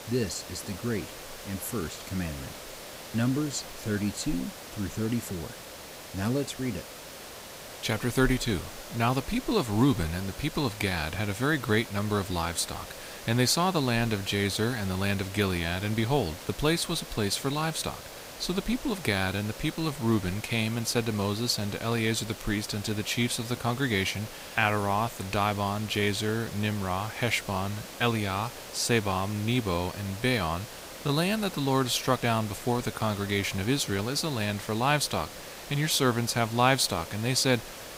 this is the great and first commandment numbers thirty two through thirty four now let's read it Chapter 32. Now the people of Reuben and the people of Gad had a very great number of livestock, and they saw the land of Jazer and the land of Gilead, and behold, the place was a place for livestock. So the people of Gad and the people of Reuben came and said to Moses and to Eleazar the priest and to the chiefs of the congregation Adaroth, Dibon, Jazer, Nimrah, Heshbon, Eliah, Sebam, Nebo, and Baon, the land that the Lord struck down before the congregation of Israel is a land for livestock, and your servants have livestock." And they said,